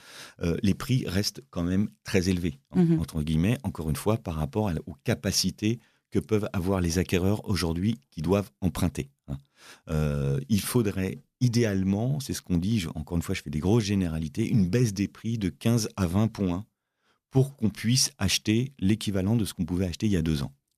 les prix restent quand même très élevés, mm-hmm. entre guillemets, encore une fois par rapport aux capacités que peuvent avoir les acquéreurs aujourd'hui qui doivent emprunter. Il faudrait idéalement, c'est ce qu'on dit, encore une fois je fais des grosses généralités, une baisse des prix de 15 à 20 points pour qu'on puisse acheter l'équivalent de ce qu'on pouvait acheter il y a deux ans.